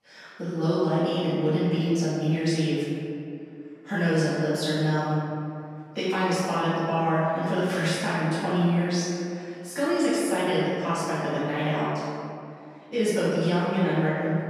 with low lighting and wooden beams on New Year's Eve. Her nose and lips are numb. They find a spot at the bar, and for the first time in 20 years, Scully is excited at the prospect of a night out. It is both young and unwritten.